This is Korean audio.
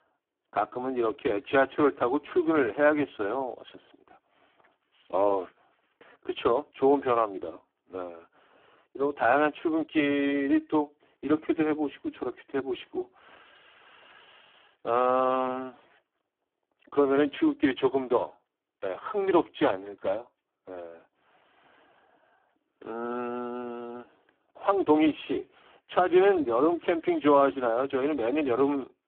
가끔은 이렇게 지하철을 타고 출근을 해야겠어요. 어셨습니다. 아, 어, 그쵸. 좋은 변화입니다. 네. 이런 다양한 출근길이 또 이렇게도 해보시고 저렇게도 해보시고. 아 음, 그러면은, 친구끼리 조금 더 네, 흥미롭지 않을까요? 네. 음, 황동희씨, 차디는 여름 캠핑 좋아하시나요? 저희는 매년